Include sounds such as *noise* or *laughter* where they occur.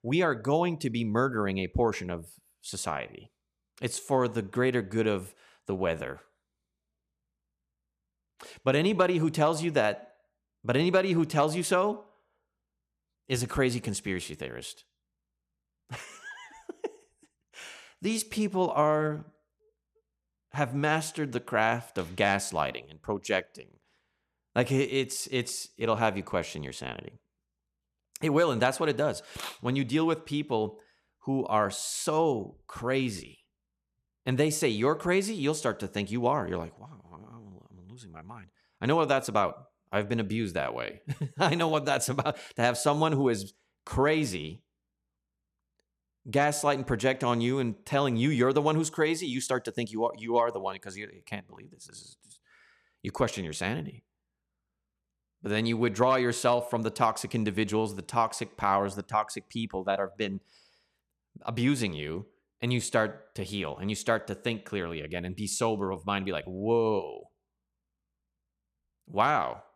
we are going to be murdering a portion of society. It's for the greater good of the weather. But anybody who tells you that, but anybody who tells you so is a crazy conspiracy theorist. *laughs* These people are have mastered the craft of gaslighting and projecting like it's, it's it'll have you question your sanity. It will, and that's what it does. When you deal with people who are so crazy, and they say you're crazy, you'll start to think you are. You're like, wow, I'm losing my mind. I know what that's about. I've been abused that way. *laughs* I know what that's about. To have someone who is crazy, gaslight and project on you, and telling you you're the one who's crazy, you start to think you are. You are the one because you can't believe this. this is just, you question your sanity. But then you withdraw yourself from the toxic individuals, the toxic powers, the toxic people that have been abusing you, and you start to heal and you start to think clearly again and be sober of mind, be like, whoa, wow, I,